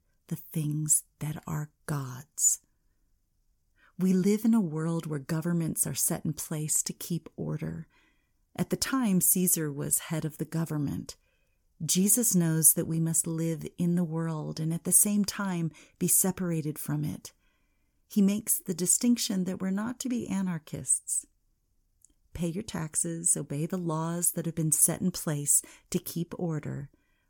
the things that are God's. We live in a world where governments are set in place to keep order. At the time, Caesar was head of the government. Jesus knows that we must live in the world and at the same time be separated from it. He makes the distinction that we're not to be anarchists. Pay your taxes, obey the laws that have been set in place to keep order,